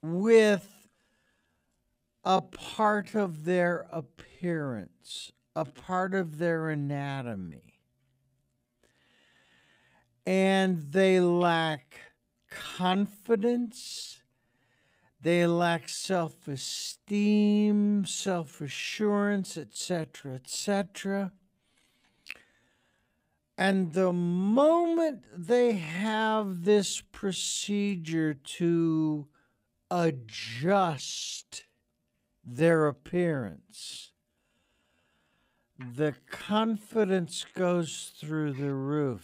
with a part of their appearance, a part of their anatomy. And they lack confidence, they lack self-esteem, self-assurance, etc., cetera, etc. And the moment they have this procedure to adjust their appearance, the confidence goes through the